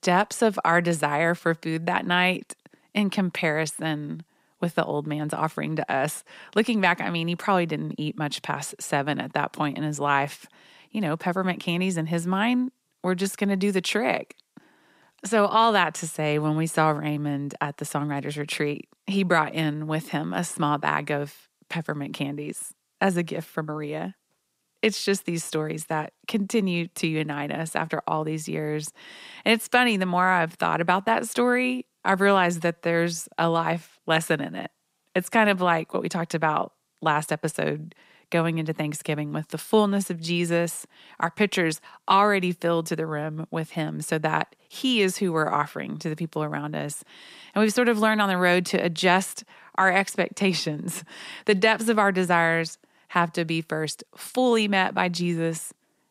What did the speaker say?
depths of our desire for food that night in comparison with the old man's offering to us. Looking back, I mean, he probably didn't eat much past seven at that point in his life. You know, peppermint candies in his mind were just gonna do the trick. So, all that to say, when we saw Raymond at the Songwriters Retreat, he brought in with him a small bag of peppermint candies as a gift for Maria. It's just these stories that continue to unite us after all these years. And it's funny, the more I've thought about that story, I've realized that there's a life lesson in it. It's kind of like what we talked about last episode. Going into Thanksgiving with the fullness of Jesus. Our pitcher's already filled to the rim with Him so that He is who we're offering to the people around us. And we've sort of learned on the road to adjust our expectations. The depths of our desires have to be first fully met by Jesus.